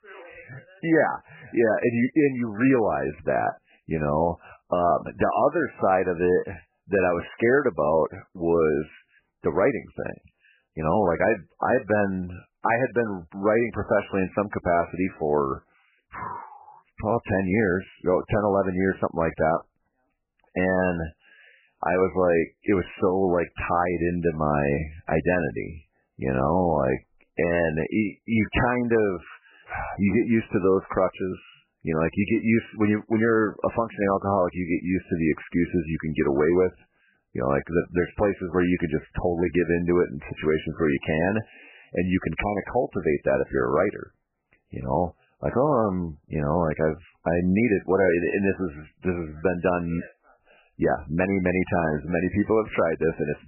yeah yeah and you and you realize that you know um the other side of it that I was scared about was the writing thing you know like I I've been I had been writing professionally in some capacity for whew, probably 10 years 10 11 years something like that yeah. and I was like, it was so like tied into my identity, you know, like, and it, you kind of you get used to those crutches, you know, like you get used when you when you're a functioning alcoholic, you get used to the excuses you can get away with, you know, like the, there's places where you can just totally give into it in situations where you can, and you can kind of cultivate that if you're a writer, you know, like oh I'm, you know, like I've I need it, whatever, and this is this has been done. Yeah, many, many times, many people have tried this, and it's